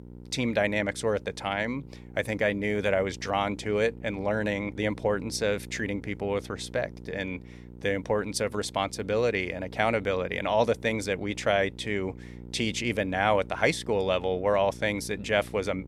team dynamics were at the time i think i knew that i was drawn to it and learning the importance of treating people with respect and the importance of responsibility and accountability and all the things that we try to teach even now at the high school level were all things that jeff was a